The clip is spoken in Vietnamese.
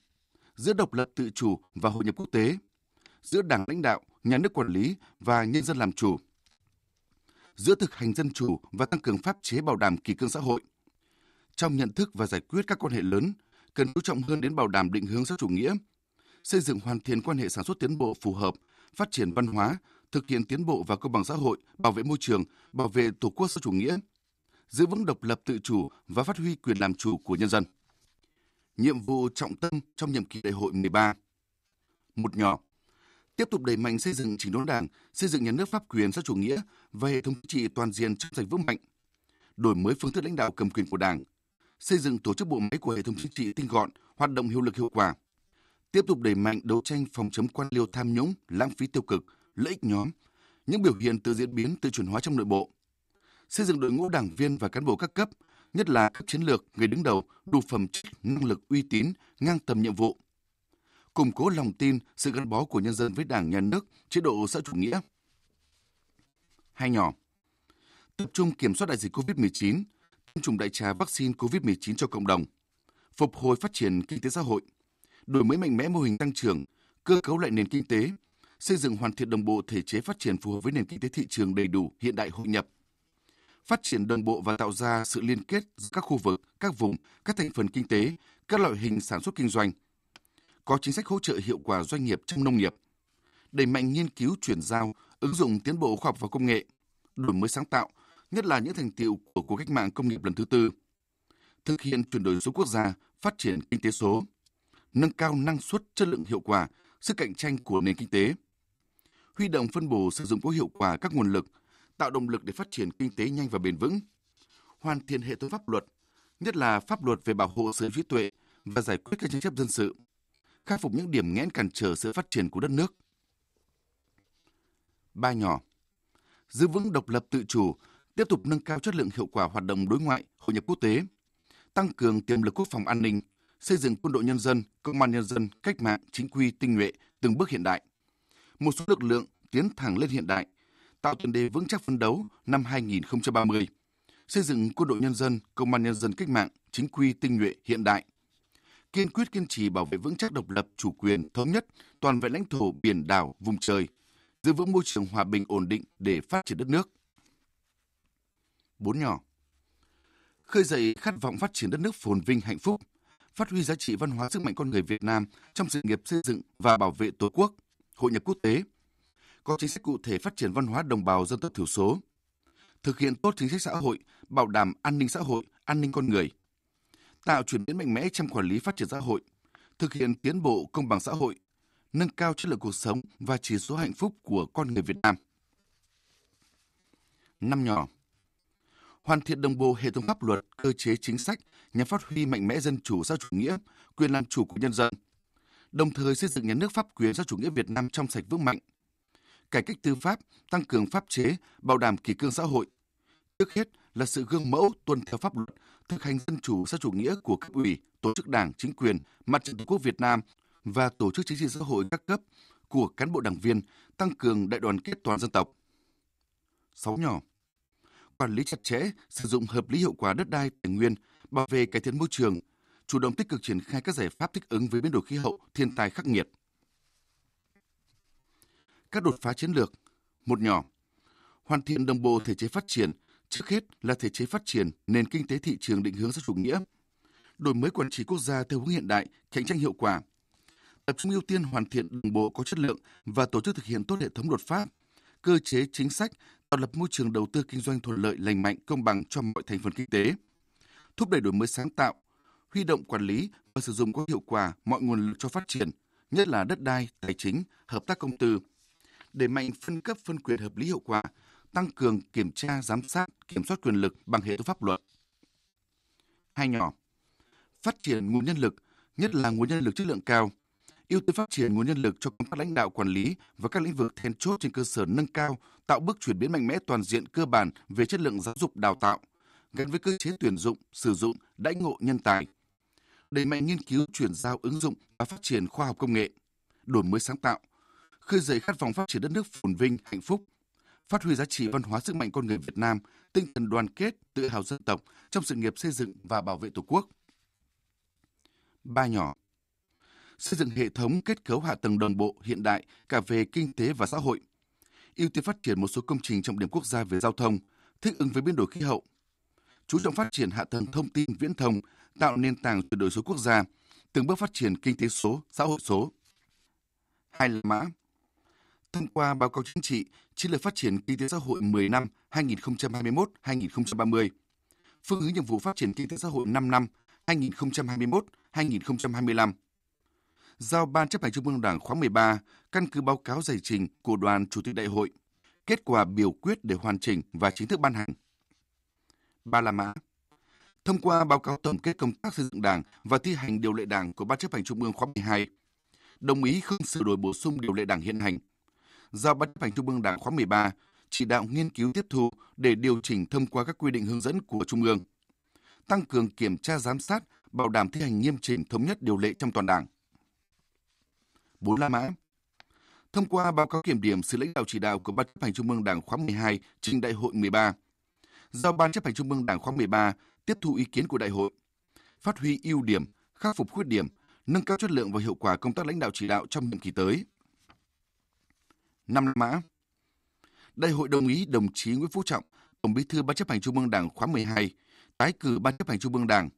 giữa độc lập tự chủ và hội nhập quốc tế giữa đảng lãnh đạo, nhà nước quản lý và nhân dân làm chủ, giữa thực hành dân chủ và tăng cường pháp chế bảo đảm kỳ cương xã hội. Trong nhận thức và giải quyết các quan hệ lớn, cần chú trọng hơn đến bảo đảm định hướng xã chủ nghĩa, xây dựng hoàn thiện quan hệ sản xuất tiến bộ phù hợp, phát triển văn hóa, thực hiện tiến bộ và công bằng xã hội, bảo vệ môi trường, bảo vệ tổ quốc xã chủ nghĩa, giữ vững độc lập tự chủ và phát huy quyền làm chủ của nhân dân. Nhiệm vụ trọng tâm trong nhiệm kỳ đại hội 13 Một nhỏ, tiếp tục đẩy mạnh xây dựng chỉnh đốn đảng, xây dựng nhà nước pháp quyền xã chủ nghĩa và hệ thống chính trị toàn diện trong sạch vững mạnh, đổi mới phương thức lãnh đạo cầm quyền của đảng, xây dựng tổ chức bộ máy của hệ thống chính trị tinh gọn, hoạt động hiệu lực hiệu quả, tiếp tục đẩy mạnh đấu tranh phòng chống quan liêu tham nhũng, lãng phí tiêu cực, lợi ích nhóm, những biểu hiện tự diễn biến, tự chuyển hóa trong nội bộ, xây dựng đội ngũ đảng viên và cán bộ các cấp, nhất là cấp chiến lược, người đứng đầu đủ phẩm chất, năng lực, uy tín, ngang tầm nhiệm vụ, củng cố lòng tin, sự gắn bó của nhân dân với Đảng, Nhà nước, chế độ xã chủ nghĩa. Hai nhỏ Tập trung kiểm soát đại dịch COVID-19, tiêm chủng đại trà vaccine COVID-19 cho cộng đồng, phục hồi phát triển kinh tế xã hội, đổi mới mạnh mẽ mô hình tăng trưởng, cơ cấu lại nền kinh tế, xây dựng hoàn thiện đồng bộ thể chế phát triển phù hợp với nền kinh tế thị trường đầy đủ hiện đại hội nhập, phát triển đồng bộ và tạo ra sự liên kết giữa các khu vực, các vùng, các thành phần kinh tế, các loại hình sản xuất kinh doanh, có chính sách hỗ trợ hiệu quả doanh nghiệp trong nông nghiệp, đẩy mạnh nghiên cứu chuyển giao, ứng dụng tiến bộ khoa học và công nghệ, đổi mới sáng tạo, nhất là những thành tiệu của cuộc cách mạng công nghiệp lần thứ tư, thực hiện chuyển đổi số quốc gia, phát triển kinh tế số, nâng cao năng suất, chất lượng hiệu quả, sức cạnh tranh của nền kinh tế, huy động phân bổ sử dụng có hiệu quả các nguồn lực, tạo động lực để phát triển kinh tế nhanh và bền vững, hoàn thiện hệ thống pháp luật, nhất là pháp luật về bảo hộ sở trí tuệ và giải quyết các tranh chấp dân sự khắc phục những điểm nghẽn cản trở sự phát triển của đất nước. Ba nhỏ. Giữ vững độc lập tự chủ, tiếp tục nâng cao chất lượng hiệu quả hoạt động đối ngoại, hội nhập quốc tế, tăng cường tiềm lực quốc phòng an ninh, xây dựng quân đội nhân dân, công an nhân dân cách mạng chính quy tinh nhuệ từng bước hiện đại. Một số lực lượng tiến thẳng lên hiện đại, tạo tiền đề vững chắc phấn đấu năm 2030. Xây dựng quân đội nhân dân, công an nhân dân cách mạng chính quy tinh nhuệ hiện đại kiên quyết kiên trì bảo vệ vững chắc độc lập, chủ quyền, thống nhất, toàn vẹn lãnh thổ biển đảo, vùng trời, giữ vững môi trường hòa bình ổn định để phát triển đất nước. 4. Khơi dậy khát vọng phát triển đất nước phồn vinh hạnh phúc, phát huy giá trị văn hóa sức mạnh con người Việt Nam trong sự nghiệp xây dựng và bảo vệ Tổ quốc, hội nhập quốc tế. Có chính sách cụ thể phát triển văn hóa đồng bào dân tộc thiểu số, thực hiện tốt chính sách xã hội, bảo đảm an ninh xã hội, an ninh con người tạo chuyển biến mạnh mẽ trong quản lý phát triển xã hội, thực hiện tiến bộ công bằng xã hội, nâng cao chất lượng cuộc sống và chỉ số hạnh phúc của con người Việt Nam. Năm nhỏ Hoàn thiện đồng bộ hệ thống pháp luật, cơ chế chính sách nhằm phát huy mạnh mẽ dân chủ xã chủ nghĩa, quyền làm chủ của nhân dân, đồng thời xây dựng nhà nước pháp quyền sau chủ nghĩa Việt Nam trong sạch vững mạnh, cải cách tư pháp, tăng cường pháp chế, bảo đảm kỳ cương xã hội, trước hết là sự gương mẫu tuân theo pháp luật, thực hành dân chủ xã chủ nghĩa của cấp ủy, tổ chức đảng, chính quyền, mặt trận tổ quốc Việt Nam và tổ chức chính trị xã hội các cấp của cán bộ đảng viên tăng cường đại đoàn kết toàn dân tộc. 6. Nhỏ Quản lý chặt chẽ, sử dụng hợp lý hiệu quả đất đai tài nguyên, bảo vệ cải thiện môi trường, chủ động tích cực triển khai các giải pháp thích ứng với biến đổi khí hậu, thiên tai khắc nghiệt. Các đột phá chiến lược một nhỏ Hoàn thiện đồng bộ thể chế phát triển, trước hết là thể chế phát triển nền kinh tế thị trường định hướng xã chủ nghĩa, đổi mới quản trị quốc gia theo hướng hiện đại, cạnh tranh hiệu quả, tập trung ưu tiên hoàn thiện đồng bộ có chất lượng và tổ chức thực hiện tốt hệ thống luật pháp, cơ chế chính sách tạo lập môi trường đầu tư kinh doanh thuận lợi lành mạnh công bằng cho mọi thành phần kinh tế, thúc đẩy đổi mới sáng tạo, huy động quản lý và sử dụng có hiệu quả mọi nguồn lực cho phát triển, nhất là đất đai, tài chính, hợp tác công tư để mạnh phân cấp phân quyền hợp lý hiệu quả, tăng cường kiểm tra giám sát, kiểm soát quyền lực bằng hệ thống pháp luật. Hai nhỏ. Phát triển nguồn nhân lực, nhất là nguồn nhân lực chất lượng cao, ưu tiên phát triển nguồn nhân lực cho công tác lãnh đạo quản lý và các lĩnh vực then chốt trên cơ sở nâng cao, tạo bước chuyển biến mạnh mẽ toàn diện cơ bản về chất lượng giáo dục đào tạo, gắn với cơ chế tuyển dụng, sử dụng, đãi ngộ nhân tài. Đẩy mạnh nghiên cứu chuyển giao ứng dụng và phát triển khoa học công nghệ, đổi mới sáng tạo, khơi dậy khát vọng phát triển đất nước phồn vinh, hạnh phúc phát huy giá trị văn hóa sức mạnh con người Việt Nam, tinh thần đoàn kết, tự hào dân tộc trong sự nghiệp xây dựng và bảo vệ Tổ quốc. Ba nhỏ. Xây dựng hệ thống kết cấu hạ tầng đồng bộ hiện đại cả về kinh tế và xã hội. Ưu tiên phát triển một số công trình trọng điểm quốc gia về giao thông, thích ứng với biến đổi khí hậu. Chú trọng phát triển hạ tầng thông tin viễn thông, tạo nền tảng chuyển đổi số quốc gia, từng bước phát triển kinh tế số, xã hội số. Hai là mã thông qua báo cáo chính trị chiến lược phát triển kinh tế xã hội 10 năm 2021-2030 phương hướng nhiệm vụ phát triển kinh tế xã hội 5 năm 2021-2025 giao ban chấp hành trung ương đảng khóa 13 căn cứ báo cáo giải trình của đoàn chủ tịch đại hội kết quả biểu quyết để hoàn chỉnh và chính thức ban hành ba la mã thông qua báo cáo tổng kết công tác xây dựng đảng và thi hành điều lệ đảng của ban chấp hành trung ương khóa 12 đồng ý không sửa đổi bổ sung điều lệ đảng hiện hành do Ban chấp hành Trung ương Đảng khóa 13 chỉ đạo nghiên cứu tiếp thu để điều chỉnh thông qua các quy định hướng dẫn của Trung ương. Tăng cường kiểm tra giám sát, bảo đảm thi hành nghiêm chỉnh thống nhất điều lệ trong toàn đảng. 4. Mã Thông qua báo cáo kiểm điểm sự lãnh đạo chỉ đạo của Ban chấp hành Trung ương Đảng khóa 12 trình đại hội 13. Do Ban chấp hành Trung ương Đảng khóa 13 tiếp thu ý kiến của đại hội, phát huy ưu điểm, khắc phục khuyết điểm, nâng cao chất lượng và hiệu quả công tác lãnh đạo chỉ đạo trong nhiệm kỳ tới. 55 mã. Đại hội đồng ý đồng chí Nguyễn Phú Trọng, Tổng Bí thư Ban Chấp hành Trung ương Đảng khóa 12, tái cử Ban Chấp hành Trung ương Đảng